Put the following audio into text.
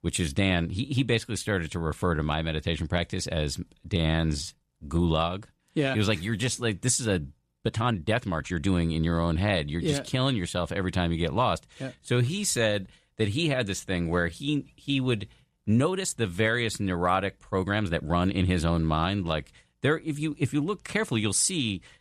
which is Dan he, he basically started to refer to my meditation practice as Dan's gulag. Yeah. He was like you're just like this is a baton death march you're doing in your own head. You're yeah. just killing yourself every time you get lost. Yeah. So he said that he had this thing where he he would notice the various neurotic programs that run in his own mind like there, if you if you look carefully, you'll see